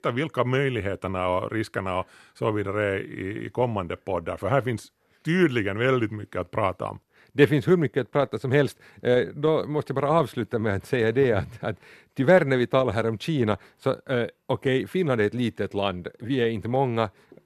vilka möjligheterna och riskerna och så vidare är i kommande poddar, för här finns tydligen väldigt mycket att prata om. Det finns hur mycket att prata som helst. Då måste jag bara avsluta med att säga det att, att tyvärr när vi talar här om Kina, så okej, okay, Finland är ett litet land, vi är inte många,